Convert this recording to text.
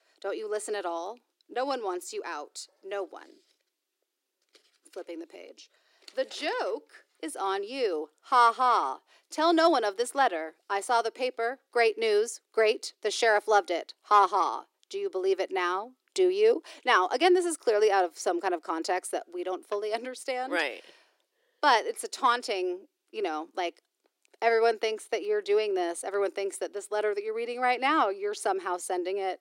don't you listen at all no one wants you out no one flipping the page the joke is on you ha ha tell no one of this letter i saw the paper great news great the sheriff loved it ha ha do you believe it now do you now again this is clearly out of some kind of context that we don't fully understand right but it's a taunting you know like everyone thinks that you're doing this everyone thinks that this letter that you're reading right now you're somehow sending it